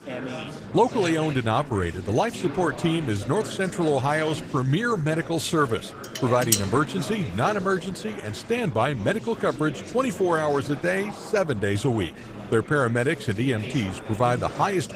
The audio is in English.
Locally owned and operated, the Life Support Team is North Central Ohio's premier medical service, providing emergency, non-emergency, and standby medical coverage 24 hours a day, 7 days a week. Their paramedics and EMTs provide the highest